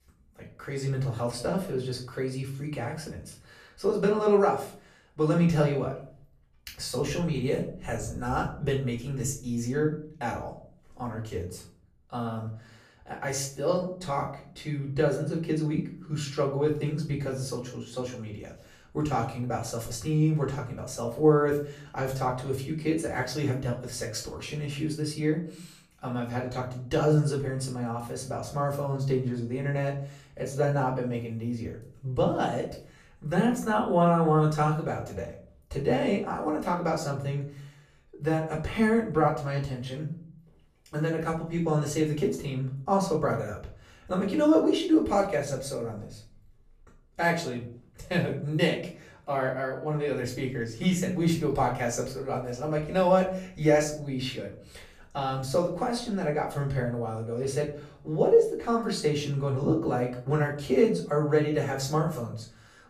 like crazy mental health stuff. It was just crazy freak accidents. So it's been a little rough. But let me tell you what. Social media has not been making this easier at all on our kids. Um, I still talk to dozens of kids a week who struggle with things because of social social media. We're talking about self-esteem. We're talking about self-worth. I've talked to a few kids that actually have dealt with sex issues this year. Um, I've had to talk to dozens of parents in my office about smartphones, dangers of the internet. It's not been making it easier. But that's not what I want to talk about today. Today, I want to talk about something that a parent brought to my attention. And then a couple people on the Save the Kids team also brought it up. And I'm like, you know what? We should do a podcast episode on this. Actually, Nick, our, our one of the other speakers, he said, we should do a podcast episode on this. And I'm like, you know what? Yes, we should. Um so the question that I got from a parent a while ago they said what is the conversation going to look like when our kids are ready to have smartphones